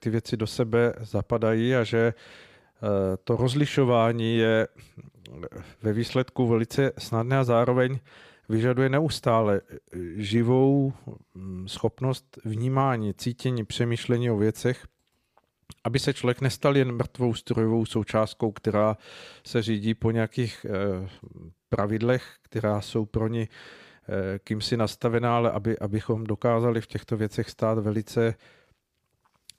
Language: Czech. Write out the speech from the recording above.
ty věci do sebe zapadají a že to rozlišování je ve výsledku velice snadné a zároveň vyžaduje neustále živou schopnost vnímání, cítění, přemýšlení o věcech aby se člověk nestal jen mrtvou strojovou součástkou, která se řídí po nějakých pravidlech, která jsou pro ně kým si nastavená, ale aby, abychom dokázali v těchto věcech stát velice